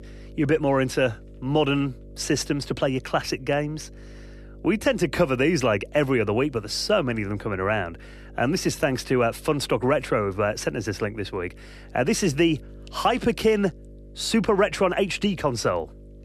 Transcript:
you're a bit more into modern systems to play your classic games, we tend to cover these, like, every other week, but there's so many of them coming around. And this is thanks to uh, Funstock Retro, who uh, sent us this link this week. Uh, this is the Hyperkin... Super Retron HD console.